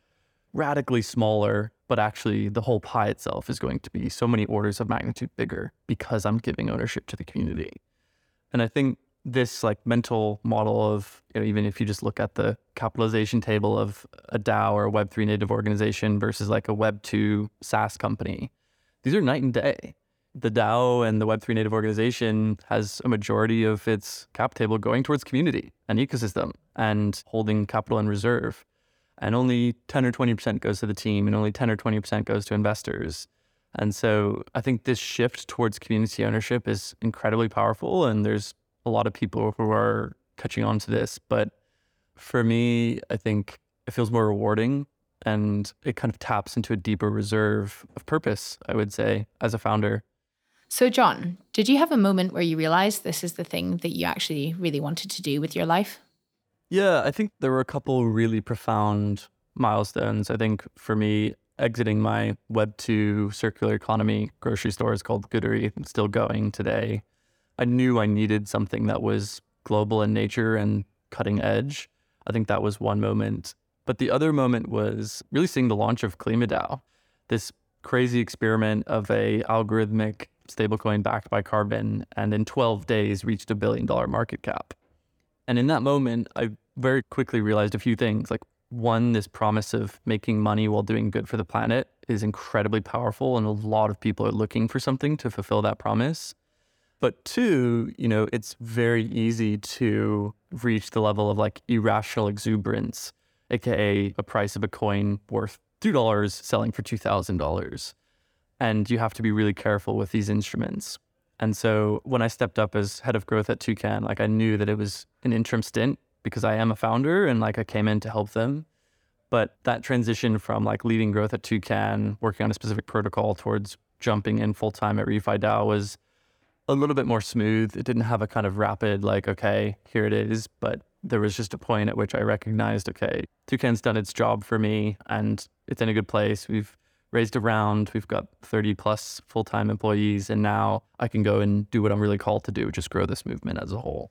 radically smaller but actually the whole pie itself is going to be so many orders of magnitude bigger because i'm giving ownership to the community and i think this like mental model of you know, even if you just look at the capitalization table of a dao or a web3 native organization versus like a web2 saas company these are night and day the dao and the web3 native organization has a majority of its cap table going towards community and ecosystem and holding capital in reserve. And only 10 or 20% goes to the team, and only 10 or 20% goes to investors. And so I think this shift towards community ownership is incredibly powerful. And there's a lot of people who are catching on to this. But for me, I think it feels more rewarding and it kind of taps into a deeper reserve of purpose, I would say, as a founder. So, John, did you have a moment where you realized this is the thing that you actually really wanted to do with your life? Yeah, I think there were a couple really profound milestones. I think for me, exiting my web two circular economy, grocery stores called Goodery, I'm still going today. I knew I needed something that was global in nature and cutting edge. I think that was one moment. But the other moment was really seeing the launch of Climadow, this crazy experiment of a algorithmic stablecoin backed by carbon, and in twelve days reached a billion dollar market cap. And in that moment I very quickly realized a few things like one this promise of making money while doing good for the planet is incredibly powerful and a lot of people are looking for something to fulfill that promise but two you know it's very easy to reach the level of like irrational exuberance aka a price of a coin worth $2 selling for $2000 and you have to be really careful with these instruments and so when I stepped up as head of growth at Tucan, like I knew that it was an interim stint because I am a founder and like I came in to help them. But that transition from like leading growth at Tucan, working on a specific protocol, towards jumping in full time at RefiDAO was a little bit more smooth. It didn't have a kind of rapid like okay here it is. But there was just a point at which I recognized okay Tucan's done its job for me and it's in a good place. We've. Raised around, we've got 30 plus full time employees. And now I can go and do what I'm really called to do just grow this movement as a whole.